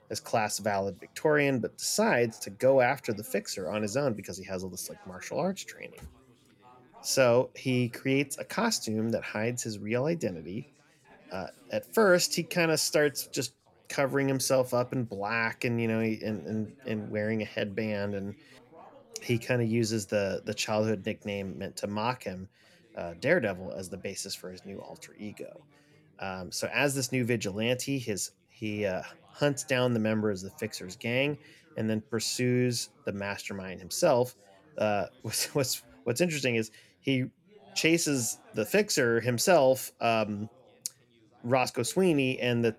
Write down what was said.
as class valid Victorian, but decides to go after the fixer on his own because he has all this like martial arts training. So he creates a costume that hides his real identity. Uh, at first, he kind of starts just. Covering himself up in black, and you know, and and, and wearing a headband, and he kind of uses the the childhood nickname meant to mock him, uh, Daredevil, as the basis for his new alter ego. Um, so, as this new vigilante, his he uh, hunts down the members of the Fixer's gang, and then pursues the mastermind himself. Uh, what's, what's what's interesting is he chases the Fixer himself. Um, Roscoe Sweeney and the